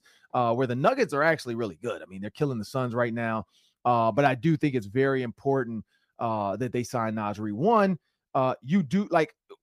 uh, where the Nuggets are actually really good. I mean, they're killing the Suns right now. Uh, but I do think it's very important uh, that they sign Nas Reed. One, uh, you do like,